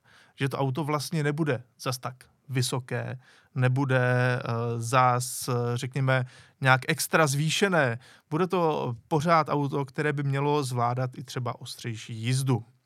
že to auto vlastně nebude zas tak vysoké, nebude zase, řekněme, nějak extra zvýšené. Bude to pořád auto, které by mělo zvládat i třeba ostřejší jízdu.